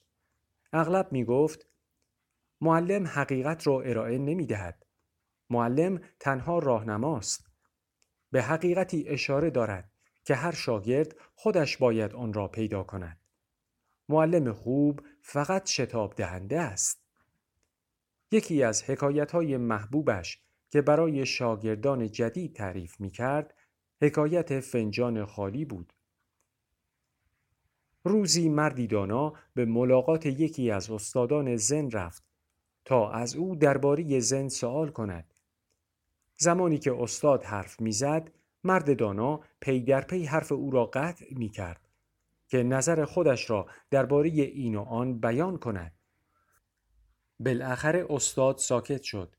اغلب می گفت معلم حقیقت را ارائه نمی دهد. معلم تنها راهنماست. به حقیقتی اشاره دارد که هر شاگرد خودش باید آن را پیدا کند. معلم خوب فقط شتاب دهنده است. یکی از حکایت‌های محبوبش که برای شاگردان جدید تعریف می کرد حکایت فنجان خالی بود. روزی مردی دانا به ملاقات یکی از استادان زن رفت تا از او درباره زن سوال کند زمانی که استاد حرف میزد مرد دانا پی در پی حرف او را قطع می کرد که نظر خودش را درباره این و آن بیان کند بالاخره استاد ساکت شد